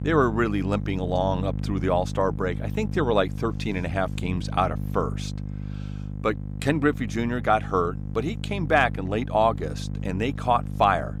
they were really limping along up through the all-star break i think there were like 13 and a half games out of first but ken griffey jr got hurt but he came back in late august and they caught fire